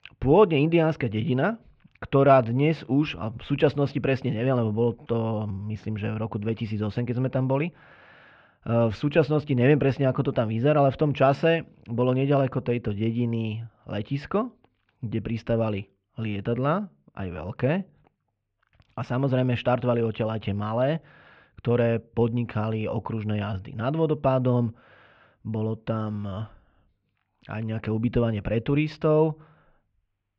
pôvodne indiánska dedina, ktorá dnes už, a v súčasnosti presne neviem, lebo bolo to, myslím, že v roku 2008, keď sme tam boli, v súčasnosti neviem presne, ako to tam vyzerá, ale v tom čase bolo nedaleko tejto dediny letisko, kde pristávali lietadla, aj veľké. A samozrejme štartovali o aj tie malé, ktoré podnikali okružné jazdy nad vodopádom. Bolo tam aj nejaké ubytovanie pre turistov.